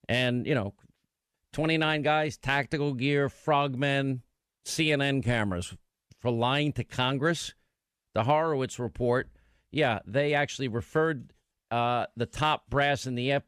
And, you know, 29 guys, tactical gear, frogmen, CNN cameras. For lying to Congress. The Horowitz report, yeah, they actually referred uh, the top brass in the